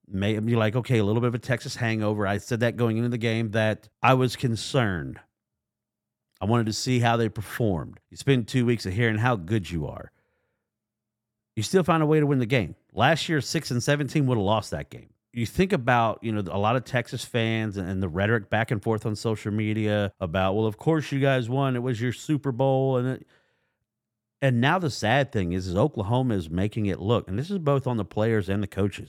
May be like okay, a little bit of a Texas hangover. I said that going into the game that I was concerned. I wanted to see how they performed. You spend two weeks of hearing how good you are. You still find a way to win the game. Last year, six and seventeen would have lost that game. You think about you know a lot of Texas fans and the rhetoric back and forth on social media about well, of course you guys won. It was your Super Bowl and. It, and now the sad thing is, is, Oklahoma is making it look, and this is both on the players and the